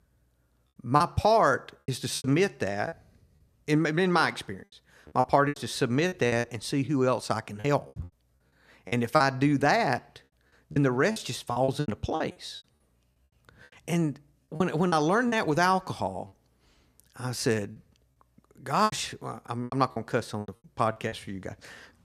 My part is to submit that. In, in my experience, my part is to submit that and see who else I can help. And if I do that, then the rest just falls into place. And when when I learned that with alcohol, I said, "Gosh, well, I'm, I'm not going to cuss on the podcast for you guys."